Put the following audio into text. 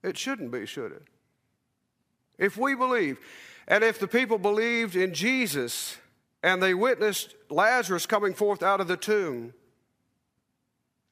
It shouldn't be, should it? If we believe. And if the people believed in Jesus and they witnessed Lazarus coming forth out of the tomb,